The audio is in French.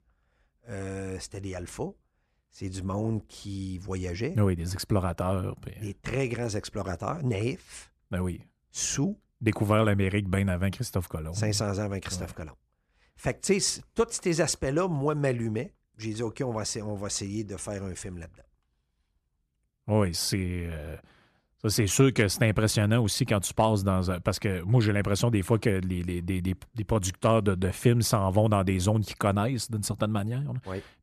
Euh, c'était des alphas. C'est du monde qui voyageait. Oui, des explorateurs. Puis... Des très grands explorateurs, naïfs. Ben oui. Sous. Découvert l'Amérique bien avant Christophe Colomb. 500 ans avant Christophe ouais. Colomb. Fait que, tu sais, tous ces aspects-là, moi, m'allumaient. J'ai dit, OK, on va, essayer, on va essayer de faire un film là-dedans. Oui, c'est. Euh... C'est sûr que c'est impressionnant aussi quand tu passes dans un... Parce que moi, j'ai l'impression des fois que les, les, les, les producteurs de, de films s'en vont dans des zones qu'ils connaissent d'une certaine manière. Oui.